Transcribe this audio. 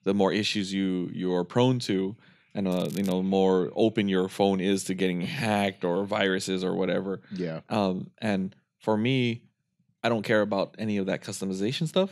the more issues you you're prone to, and uh, you know, more open your phone is to getting hacked or viruses or whatever. Yeah. Um, and for me, I don't care about any of that customization stuff.